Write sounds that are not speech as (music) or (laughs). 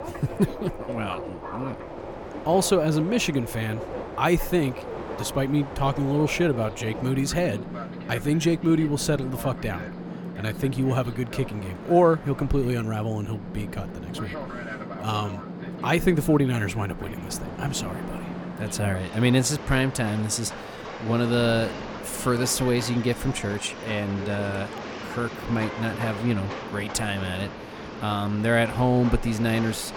(laughs) well, yeah. also as a Michigan fan, I think despite me talking a little shit about Jake Moody's head, I think Jake Moody will settle the fuck down. And I think he will have a good kicking game. Or he'll completely unravel and he'll be cut the next week. Um, I think the 49ers wind up winning this thing. I'm sorry, buddy. That's all right. I mean, this is prime time. This is one of the furthest aways you can get from church, and uh, Kirk might not have, you know, great time at it. Um, they're at home, but these Niners,